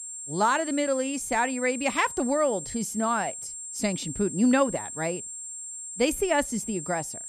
a lot of the middle east saudi arabia half the world who's not sanctioned putin you know that right they see us as the aggressor